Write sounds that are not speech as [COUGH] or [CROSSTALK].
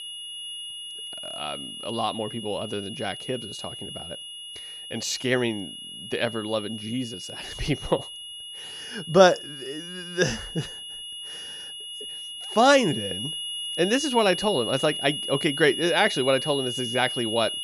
um, a lot more people other than Jack Hibbs is talking about it and scaring the ever loving Jesus out of people. [LAUGHS] but the [LAUGHS] fine then and this is what i told him i was like I, okay great actually what i told him is exactly what,